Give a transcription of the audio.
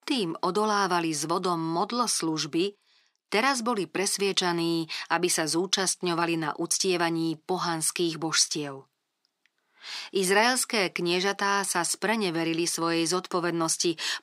odolávali s vodom modlo služby, teraz boli presviečaní, aby sa zúčastňovali na uctievaní pohanských božstiev. Izraelské kniežatá sa spreneverili svojej zodpovednosti,